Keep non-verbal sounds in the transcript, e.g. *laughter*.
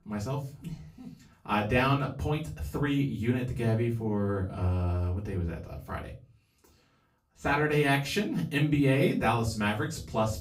myself. *laughs* uh, down point three unit to Gabby for uh, what day was that? Uh, Friday, Saturday action. NBA Dallas Mavericks plus